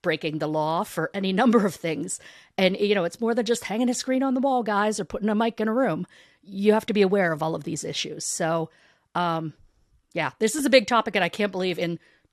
breaking the law for any number of things and you know it's more than just hanging a screen on the wall guys or putting a mic in a room you have to be aware of all of these issues so um yeah this is a big topic and i can't believe in